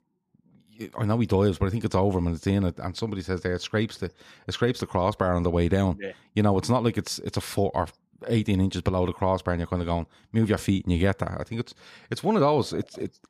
I know he dives, but I think it's over him and it's in it. And somebody says there, it scrapes the it scrapes the crossbar on the way down. Yeah. You know, it's not like it's it's a foot or eighteen inches below the crossbar and you're kind of going, move your feet and you get that. I think it's it's one of those. It's